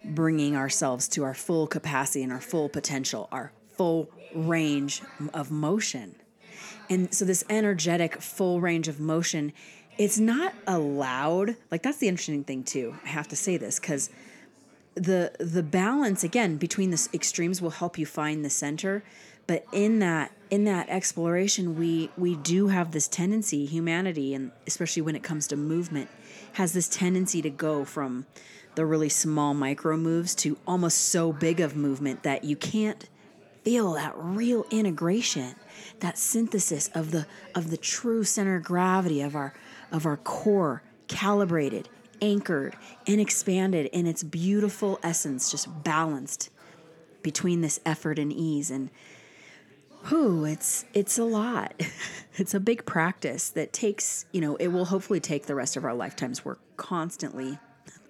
bringing ourselves to our full capacity and our full potential, our full range of motion. And so this energetic full range of motion it's not allowed like that's the interesting thing too. I have to say this because the the balance again between the extremes will help you find the center. but in that in that exploration we we do have this tendency, humanity and especially when it comes to movement, has this tendency to go from the really small micro moves to almost so big of movement that you can't feel that real integration, that synthesis of the, of the true center of gravity of our, of our core calibrated, anchored and expanded in its beautiful essence, just balanced between this effort and ease. And who it's, it's a lot, it's a big practice that takes, you know, it will hopefully take the rest of our lifetimes. We're constantly,